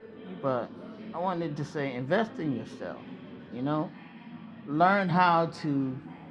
but i wanted to say invest in yourself you know learn how to